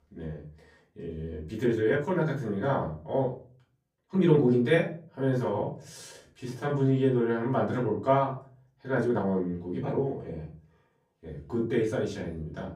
네. 예. 비틀즈의 폴 맥카튼이가, 어, 흥미로운 곡인데? 하면서 비슷한 분위기의 노래를 한번 만들어볼까? 해가지고 나온 곡이 바로, 예. 예. Good Day 입니다.